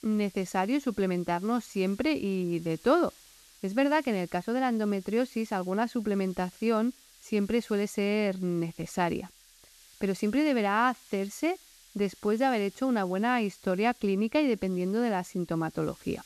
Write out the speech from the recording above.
necesario suplementarnos siempre y de todo. Es verdad que en el caso de la endometriosis alguna suplementación siempre suele ser necesaria, pero siempre deberá hacerse después de haber hecho una buena historia clínica y dependiendo de la sintomatología.